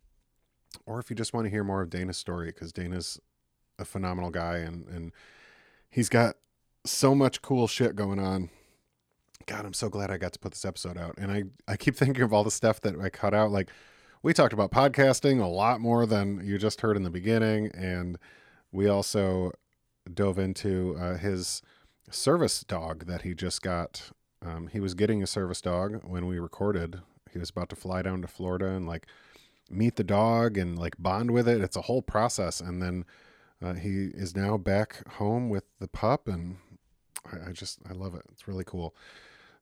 or if you just want to hear more of Dana's story cuz Dana's a phenomenal guy, and and he's got so much cool shit going on. God, I'm so glad I got to put this episode out. And i I keep thinking of all the stuff that I cut out. Like we talked about podcasting a lot more than you just heard in the beginning. And we also dove into uh, his service dog that he just got. Um, he was getting a service dog when we recorded. He was about to fly down to Florida and like meet the dog and like bond with it. It's a whole process, and then. Uh, he is now back home with the pup and I, I just i love it it's really cool